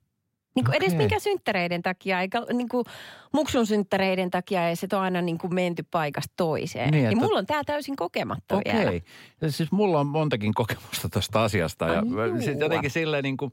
Niin edes minkään synttäreiden takia, eikä niin kuin muksun synttereiden takia, ei se on aina niin kuin menty paikasta toiseen. Niin, että... ja mulla on tämä täysin kokematta Okei. Siis mulla on montakin kokemusta tästä asiasta. Ja jotenkin silleen, niin kuin,